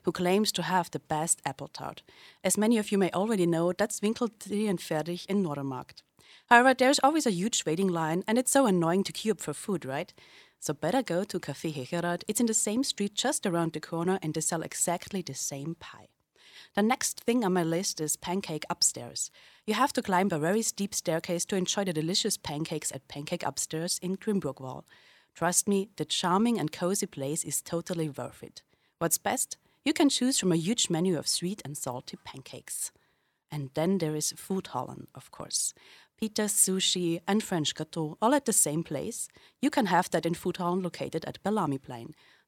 who claims to have the best apple tart. As many of you may already know, that's Winkel & Fertig in Nordermarkt. However, there is always a huge waiting line and it's so annoying to queue up for food, right? So better go to Café Hegerath. It's in the same street just around the corner and they sell exactly the same pie. The next thing on my list is Pancake Upstairs. You have to climb a very steep staircase to enjoy the delicious pancakes at Pancake Upstairs in Grimburg Wall. Trust me, the charming and cozy place is totally worth it. What's best? You can choose from a huge menu of sweet and salty pancakes. And then there is Food Holland, of course. Pita, sushi and French cateau, all at the same place. You can have that in Food Holland located at Bellamy Plain.